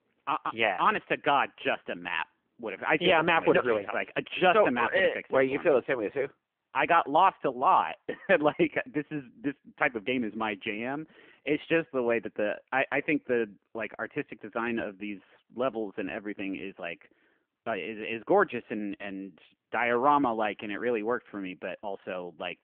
Uh, yeah. Honest to God, just a map would have, I feel yeah, a, a map would have no, really, helped. just so, a map uh, would have uh, fixed it. Uh, Wait, you me. feel the same way too? I got lost a lot. like, this is, this type of game is my jam. It's just the way that the, I, I think the, like, artistic design of these levels and everything is like, uh, is, is gorgeous and, and diorama like and it really worked for me but also like